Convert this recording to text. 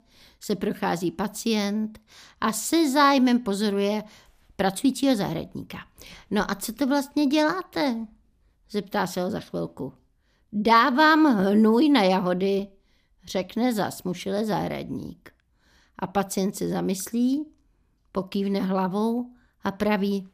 se prochází pacient a se zájmem pozoruje pracujícího zahradníka. No a co to vlastně děláte? Zeptá se ho za chvilku. Dávám hnůj na jahody řekne za mušile zahradník. A pacient se zamyslí, pokývne hlavou a praví,